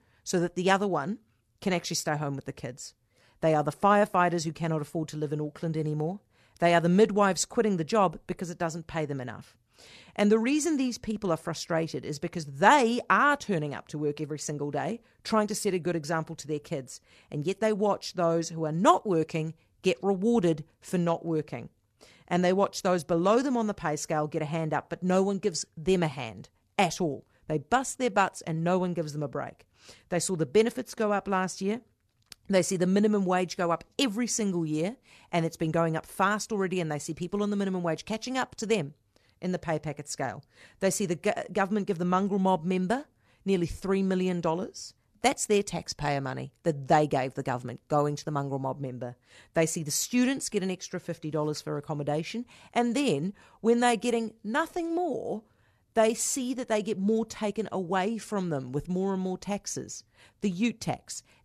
so that the other one can actually stay home with the kids. They are the firefighters who cannot afford to live in Auckland anymore. They are the midwives quitting the job because it doesn't pay them enough. And the reason these people are frustrated is because they are turning up to work every single day trying to set a good example to their kids. And yet they watch those who are not working get rewarded for not working. And they watch those below them on the pay scale get a hand up, but no one gives them a hand at all. They bust their butts and no one gives them a break. They saw the benefits go up last year. They see the minimum wage go up every single year, and it's been going up fast already. And they see people on the minimum wage catching up to them in the pay packet scale. They see the government give the mongrel mob member nearly $3 million. That's their taxpayer money that they gave the government going to the mongrel mob member. They see the students get an extra $50 for accommodation. And then when they're getting nothing more, they see that they get more taken away from them with more and more taxes. The Ute tax,